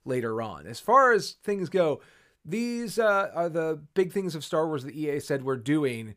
later on. As far as things go, these, uh, are the big things of Star Wars that EA said we're doing